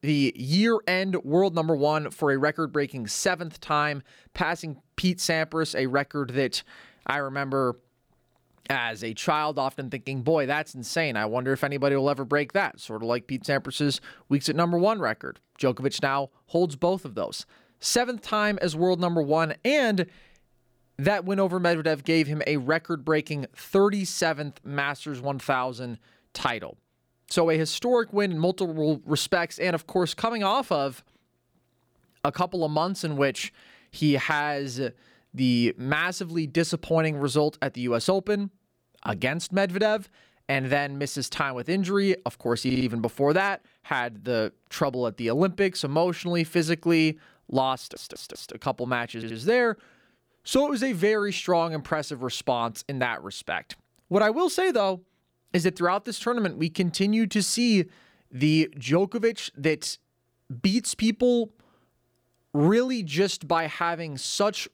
the year end world number one for a record breaking seventh time, passing Pete Sampras, a record that I remember as a child often thinking, boy, that's insane. I wonder if anybody will ever break that. Sort of like Pete Sampras's Weeks at Number One record. Djokovic now holds both of those. Seventh time as world number one, and that win over Medvedev gave him a record breaking 37th Masters 1000 title so a historic win in multiple respects, and of course coming off of a couple of months in which he has the massively disappointing result at the us open against medvedev, and then misses time with injury. of course, even before that, had the trouble at the olympics emotionally, physically, lost a couple matches there. so it was a very strong, impressive response in that respect. what i will say, though, is that throughout this tournament, we continue to see, the Djokovic that beats people really just by having such